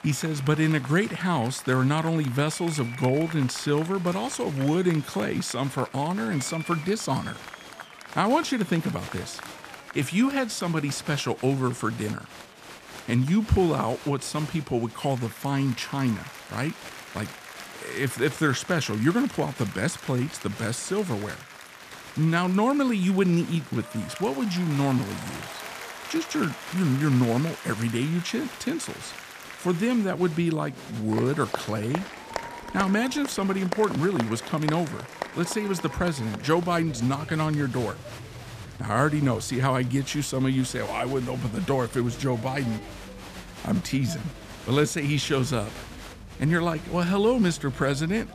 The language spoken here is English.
He says, But in a great house, there are not only vessels of gold and silver, but also of wood and clay, some for honor and some for dishonor. Now, I want you to think about this. If you had somebody special over for dinner and you pull out what some people would call the fine china, right? Like, if, if they're special, you're gonna pull out the best plates, the best silverware now normally you wouldn't eat with these what would you normally use just your, your your normal everyday utensils for them that would be like wood or clay now imagine if somebody important really was coming over let's say it was the president joe biden's knocking on your door Now, i already know see how i get you some of you say well i wouldn't open the door if it was joe biden i'm teasing but let's say he shows up and you're like well hello mr president